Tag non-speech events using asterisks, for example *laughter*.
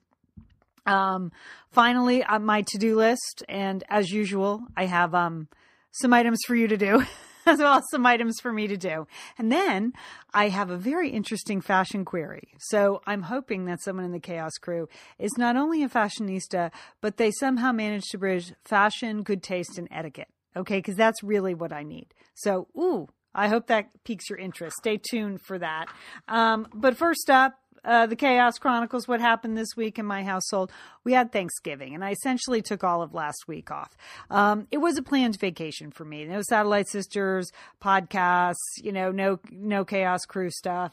um, finally on my to-do list and as usual i have um, some items for you to do *laughs* Awesome well, items for me to do. And then I have a very interesting fashion query. So I'm hoping that someone in the chaos crew is not only a fashionista, but they somehow manage to bridge fashion, good taste, and etiquette. Okay, because that's really what I need. So ooh, I hope that piques your interest. Stay tuned for that. Um but first up. Uh, the Chaos Chronicles what happened this week in my household we had Thanksgiving, and I essentially took all of last week off. Um, it was a planned vacation for me no satellite sisters podcasts you know no no chaos crew stuff